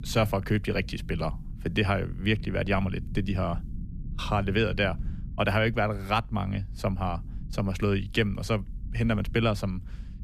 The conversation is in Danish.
sørge for at købe de rigtige spillere. For det har jo virkelig været jammerligt, det de har har leveret der. Og der har jo ikke været ret mange, som har, som har slået igennem. Og så henter man spillere som,